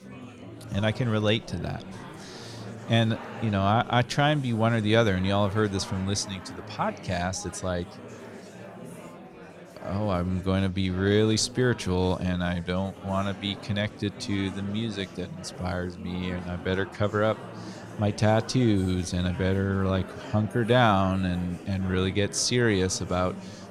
And I can relate to that. And, you know, I, I try and be one or the other. And you all have heard this from listening to the podcast. It's like, oh, I'm going to be really spiritual and I don't want to be connected to the music that inspires me. And I better cover up my tattoos and i better like hunker down and and really get serious about